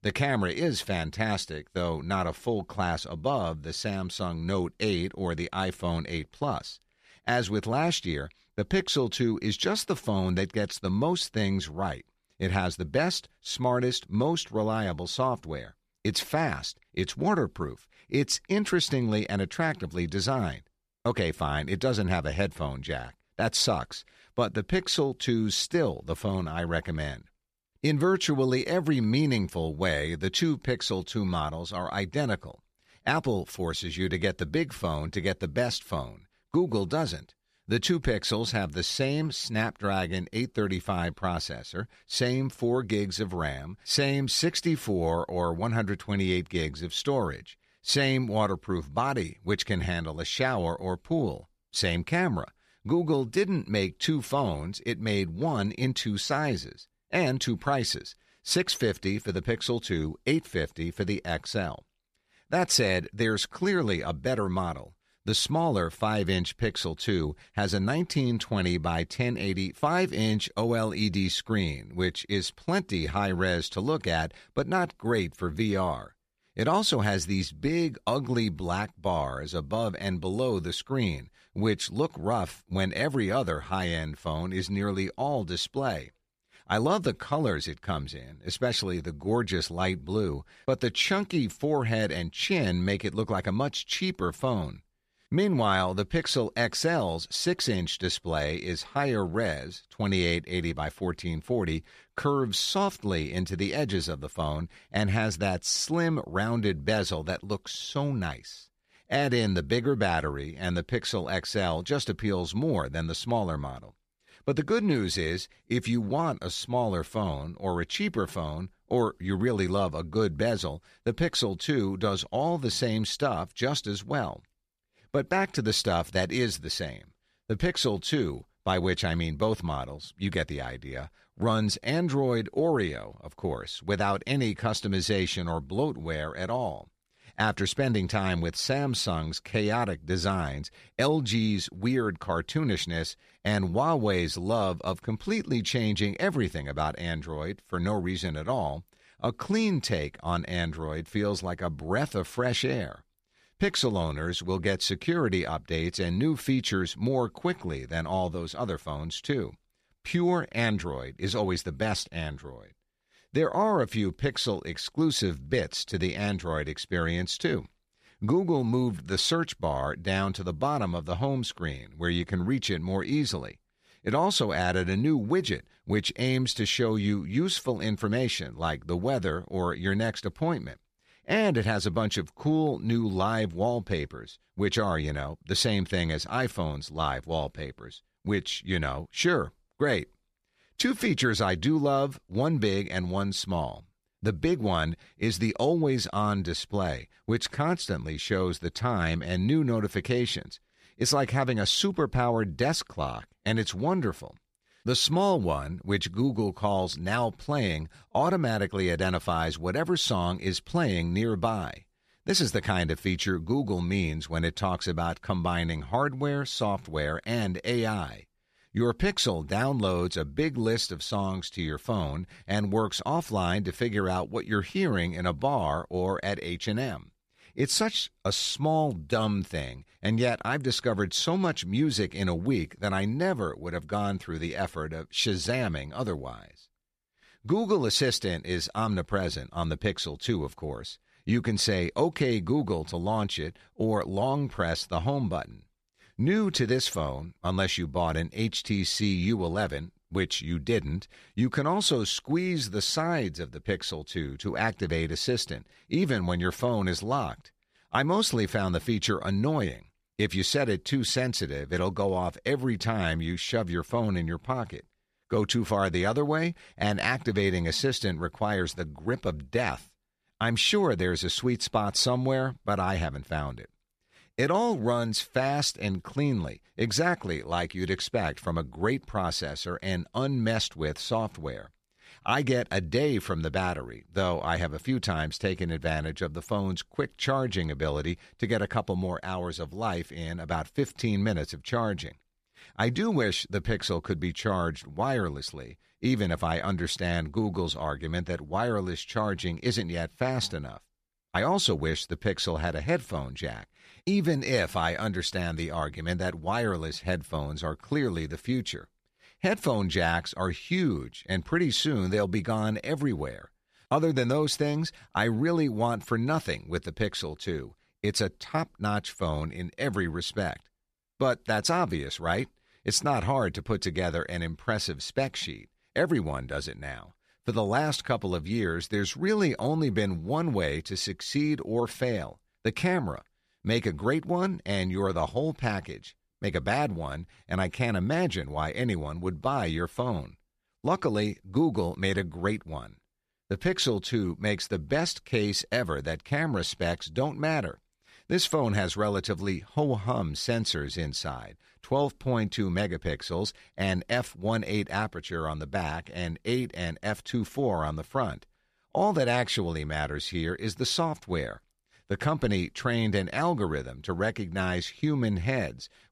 The camera is fantastic, though not a full class above the Samsung Note 8 or the iPhone 8 Plus. As with last year, the Pixel 2 is just the phone that gets the most things right. It has the best, smartest, most reliable software. It's fast, it's waterproof, it's interestingly and attractively designed. Okay, fine, it doesn't have a headphone jack that sucks but the pixel 2 is still the phone i recommend in virtually every meaningful way the two pixel 2 models are identical apple forces you to get the big phone to get the best phone google doesn't the two pixels have the same snapdragon 835 processor same 4 gigs of ram same 64 or 128 gigs of storage same waterproof body which can handle a shower or pool same camera Google didn't make two phones, it made one in two sizes and two prices. 650 for the Pixel 2, 850 for the XL. That said, there's clearly a better model. The smaller 5-inch Pixel 2 has a 1920 by 1080 5-inch OLED screen, which is plenty high res to look at, but not great for VR. It also has these big ugly black bars above and below the screen, which look rough when every other high-end phone is nearly all display. I love the colors it comes in, especially the gorgeous light blue, but the chunky forehead and chin make it look like a much cheaper phone. Meanwhile, the Pixel XL's 6-inch display is higher res, 2880 by 1440, curves softly into the edges of the phone, and has that slim rounded bezel that looks so nice. Add in the bigger battery and the Pixel XL just appeals more than the smaller model. But the good news is, if you want a smaller phone, or a cheaper phone, or you really love a good bezel, the Pixel 2 does all the same stuff just as well. But back to the stuff that is the same. The Pixel 2, by which I mean both models, you get the idea, runs Android Oreo, of course, without any customization or bloatware at all. After spending time with Samsung's chaotic designs, LG's weird cartoonishness, and Huawei's love of completely changing everything about Android for no reason at all, a clean take on Android feels like a breath of fresh air. Pixel owners will get security updates and new features more quickly than all those other phones, too. Pure Android is always the best Android. There are a few Pixel exclusive bits to the Android experience, too. Google moved the search bar down to the bottom of the home screen where you can reach it more easily. It also added a new widget which aims to show you useful information like the weather or your next appointment. And it has a bunch of cool new live wallpapers, which are, you know, the same thing as iPhone's live wallpapers, which, you know, sure, great. Two features I do love, one big and one small. The big one is the always on display, which constantly shows the time and new notifications. It's like having a super powered desk clock, and it's wonderful. The small one, which Google calls Now Playing, automatically identifies whatever song is playing nearby. This is the kind of feature Google means when it talks about combining hardware, software, and AI. Your Pixel downloads a big list of songs to your phone and works offline to figure out what you're hearing in a bar or at H&M. It's such a small, dumb thing, and yet I've discovered so much music in a week that I never would have gone through the effort of shazamming otherwise. Google Assistant is omnipresent on the Pixel 2, of course. You can say OK Google to launch it or long press the home button. New to this phone, unless you bought an HTC U11. Which you didn't, you can also squeeze the sides of the Pixel 2 to activate Assistant, even when your phone is locked. I mostly found the feature annoying. If you set it too sensitive, it'll go off every time you shove your phone in your pocket. Go too far the other way, and activating Assistant requires the grip of death. I'm sure there's a sweet spot somewhere, but I haven't found it. It all runs fast and cleanly, exactly like you'd expect from a great processor and unmessed with software. I get a day from the battery, though I have a few times taken advantage of the phone's quick charging ability to get a couple more hours of life in about 15 minutes of charging. I do wish the Pixel could be charged wirelessly, even if I understand Google's argument that wireless charging isn't yet fast enough i also wish the pixel had a headphone jack even if i understand the argument that wireless headphones are clearly the future headphone jacks are huge and pretty soon they'll be gone everywhere. other than those things i really want for nothing with the pixel too it's a top-notch phone in every respect but that's obvious right it's not hard to put together an impressive spec sheet everyone does it now. For the last couple of years, there's really only been one way to succeed or fail. The camera. Make a great one and you're the whole package. Make a bad one and I can't imagine why anyone would buy your phone. Luckily, Google made a great one. The Pixel 2 makes the best case ever that camera specs don't matter. This phone has relatively ho hum sensors inside 12.2 megapixels, an f18 aperture on the back, and 8 and f24 on the front. All that actually matters here is the software. The company trained an algorithm to recognize human heads,